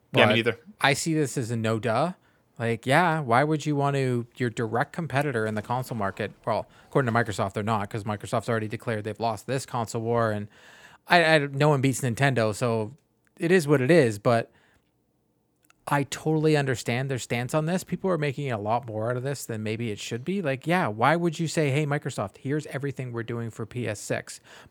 But yeah, neither. I see this as a no duh. Like, yeah, why would you want to your direct competitor in the console market? Well, according to Microsoft, they're not because Microsoft's already declared they've lost this console war, and I, I no one beats Nintendo, so it is what it is. But I totally understand their stance on this. People are making a lot more out of this than maybe it should be. Like, yeah, why would you say, hey, Microsoft, here's everything we're doing for PS6?